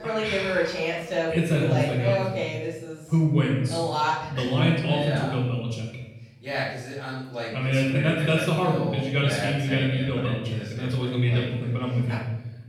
I, it's that whole thing of who wins the lions offense or bill belichick i mean it, and that's that's the hard one is you got to scheme and you got to be bill belichick and that's always going to be a difficult thing but i'm with you